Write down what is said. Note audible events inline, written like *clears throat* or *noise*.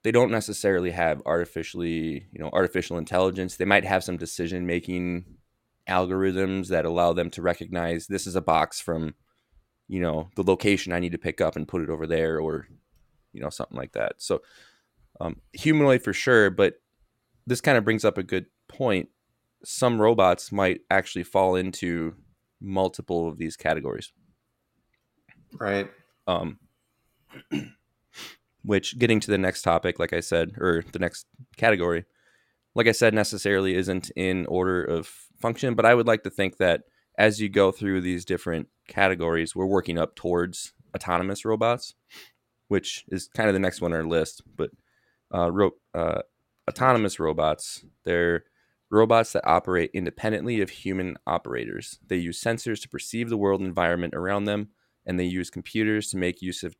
they don't necessarily have artificially, you know, artificial intelligence. They might have some decision-making algorithms that allow them to recognize this is a box from, you know, the location I need to pick up and put it over there, or, you know, something like that. So, um, humanoid for sure. But this kind of brings up a good point: some robots might actually fall into multiple of these categories, right? Um. *clears throat* Which, getting to the next topic, like I said, or the next category, like I said, necessarily isn't in order of function, but I would like to think that as you go through these different categories, we're working up towards autonomous robots, which is kind of the next one on our list. But uh, ro- uh, autonomous robots, they're robots that operate independently of human operators, they use sensors to perceive the world environment around them and they use computers to make use of